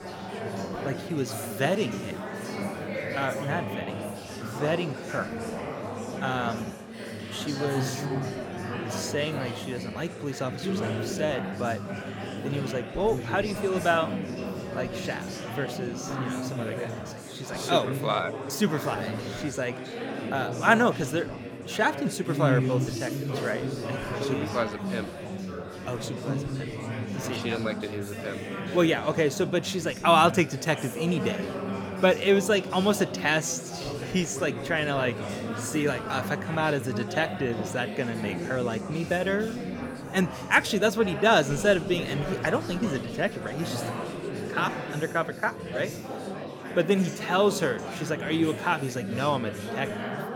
like he was vetting him uh not vetting her vetting her um she was saying like she doesn't like police officers like you said but then he was like well how do you feel about like shaft versus you know some other guys like she's like super fly oh, super fly she's like uh, I know because they're Shaft and Superfly are both detectives, right? I Superfly is a pimp. Oh, Superfly a pimp. Let's and see. she didn't um, like that he was a pimp. Well, yeah. Okay. So, but she's like, oh, I'll take detective any day. But it was like almost a test. He's like trying to like see like, oh, if I come out as a detective, is that gonna make her like me better? And actually, that's what he does instead of being. And he, I don't think he's a detective, right? He's just a cop, undercover cop, right? but then he tells her she's like are you a cop he's like no i'm a detective